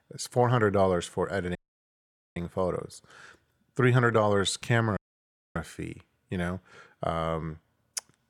it's $400 for editing photos $300 camera fee you know um,